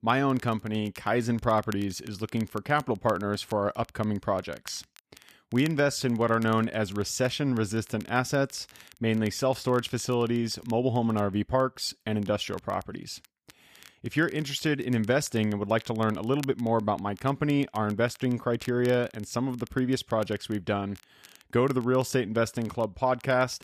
my own company, Kaizen Properties, is looking for capital partners for our upcoming projects. We invest in what are known as recession resistant assets, mainly self storage facilities, mobile home and RV parks, and industrial properties. If you're interested in investing and would like to learn a little bit more about my company, our investing criteria, and some of the previous projects we've done, go to the Real Estate Investing Club podcast